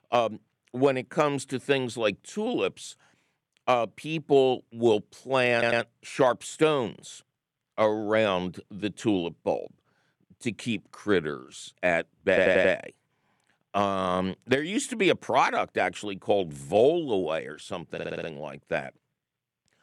Um, when it comes to things like tulips, uh, people will plant sharp stones. Around the tulip bulb to keep critters at bay. Um, there used to be a product actually called Away or something like that,